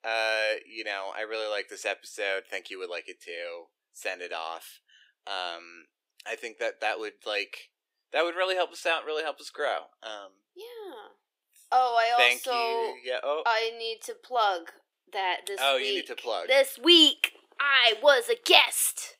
you know, I really like this episode. Thank you, would like it too. Send it off. Um, I think that that would, like, that would really help us out, really help us grow. Um, yeah. Oh, I thank also, you. Yeah, oh. I need to plug That this week, this week I was a guest